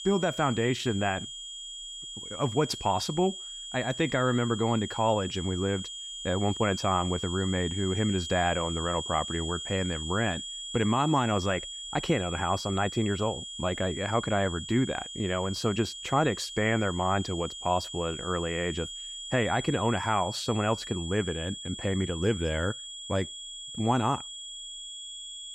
build that foundation that of what's possible. I, I think I remember going to college and we lived. At one point in time, with a roommate who him and his dad owned the rental property, we're paying them rent. But in my mind, I was like, I can't own a house. I'm 19 years old. Like, I, how could I ever do that? You know. And so, just trying to expand their mind to what's possible at an early age of, hey, I can own a house. Someone else can live in it and pay me to live there. Like, why not?